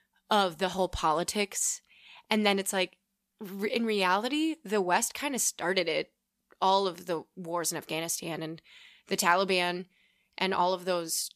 of uh, the whole politics And then it's like, in reality, the West kind of started it, all of the wars in Afghanistan and the Taliban and all of those